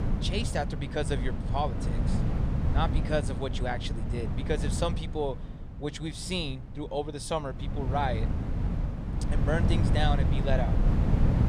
chased after because of your politics not because of what you actually did because if some people which we've seen through over the summer people riot and burn things down and be let out